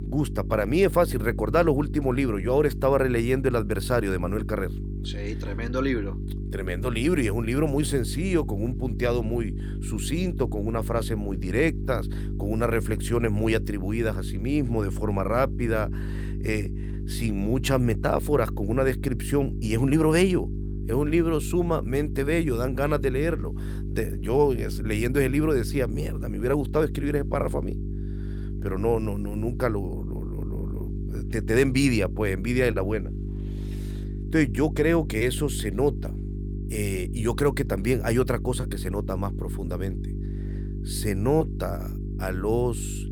gusta. Para mí es fácil recordar los últimos libros. Yo ahora estaba releyendo El adversario de Manuel Carrer. Sí, tremendo libro. Tremendo libro, y es un libro muy sencillo, con un punteado muy sucinto, con unas frases muy directas, con unas reflexiones muy atribuidas a sí mismo, de forma rápida, eh, sin muchas metáforas, con una descripción, y es un libro bello, es un libro sumamente bello, dan ganas de leerlo. De, yo leyendo ese libro decía, mierda, me hubiera gustado escribir ese párrafo a mí. Pero no, no, no, nunca lo, lo, lo, lo te, te da envidia, pues, envidia es la buena. Entonces yo creo que eso se nota. Eh, y yo creo que también hay otra cosa que se nota más profundamente. Se nota a los